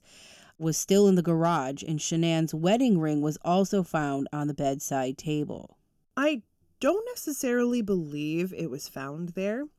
was still in the garage, and Shanann's wedding ring was also found on the bedside table. I don't necessarily believe it was found there